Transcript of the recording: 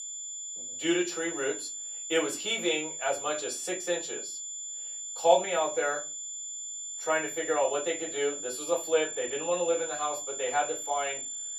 due to tree roots it was heaving as much as six inches called me out there trying to figure out what they could do this was a flip they didn't want to live in the house but they had to find